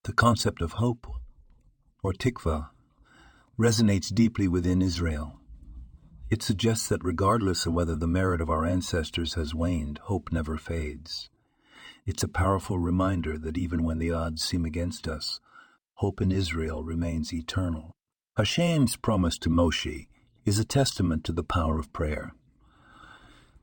The concept of hope or tikvah, resonates deeply within Israel. It suggests that regardless of whether the merit of our ancestors has waned, hope never fades. It's a powerful reminder that even when the odds seem against us, hope in Israel remains eternal. Hashem's promise to Moshe is a testament to the power of prayer.